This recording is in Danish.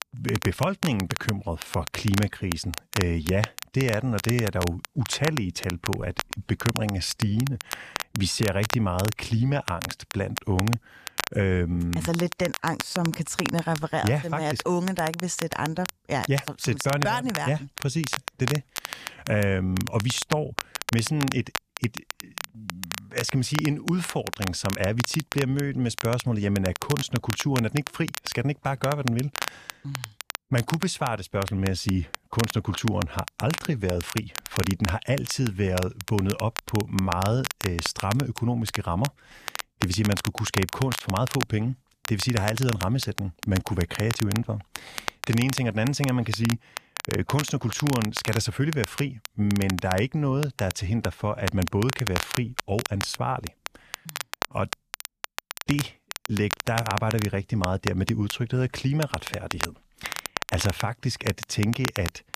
befolkningen bekymret for klimakrisen? Øh, ja, det er den, og det er der jo utallige tal på, at bekymringen er stigende. Vi ser rigtig meget klimaangst blandt unge. Øhm... Altså lidt den angst, som Katrine refererede ja, til med at unge der ikke vil sætte andre, ja, ja, s- sætte børn i verden. Børn i verden. Ja, præcis, det er det. Øhm, og vi står med sådan et, et, hvad skal man sige, en udfordring, som er, at vi tit bliver mødt med spørgsmålet, jamen er kunsten og kulturen, er den ikke fri? Skal den ikke bare gøre, hvad den vil? Mm. Man kunne besvare det spørgsmål med at sige, at kunsten og kulturen har aldrig været fri, fordi den har altid været bundet op på meget øh, stramme økonomiske rammer. Det vil sige, at man skulle kunne skabe kunst for meget få penge. Det vil sige, at der har altid er en rammesætning, man kunne være kreativ indenfor. Den ene ting og den anden ting er, at man kan sige, at kunsten og kulturen skal da selvfølgelig være fri, men der er ikke noget, der er til for, at man både kan være fri og ansvarlig. Mm. Og det der arbejder vi rigtig meget der med det udtryk, der hedder klimaretfærdighed. Altså faktisk at tænke, at